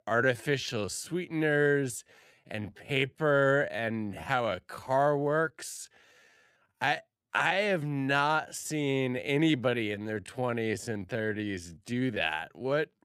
artificial sweeteners and paper and how a car works. I, I have not seen anybody in their 20s and 30s do that. What,